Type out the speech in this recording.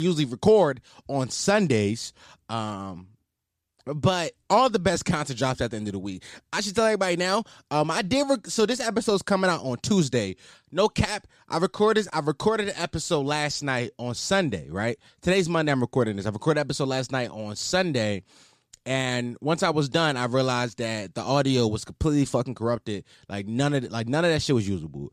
usually record on Sundays, um, but all the best content drops at the end of the week. I should tell everybody now. Um, I did re- so. This episode is coming out on Tuesday, no cap. I recorded I recorded an episode last night on Sunday. Right, today's Monday. I'm recording this. I recorded an episode last night on Sunday and once i was done i realized that the audio was completely fucking corrupted like none of the, like none of that shit was usable